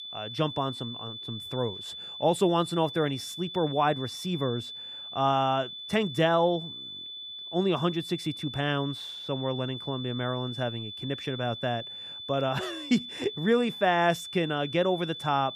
uh, jump on some on some throws. Also, wants to know if there are any sleeper wide receivers. Uh, Tank Dell, only 162 pounds, somewhere in Columbia, Maryland's having a conniption about that. But uh, really fast, can uh, get over the top.